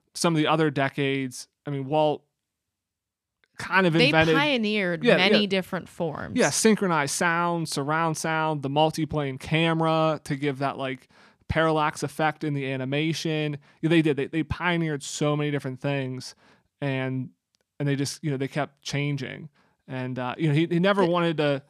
some of the other decades i mean walt kind of they invented, pioneered yeah, many yeah, different forms yeah synchronized sound surround sound the multi camera to give that like parallax effect in the animation yeah, they did they, they pioneered so many different things and and they just you know they kept changing and uh, you know he, he never the, wanted to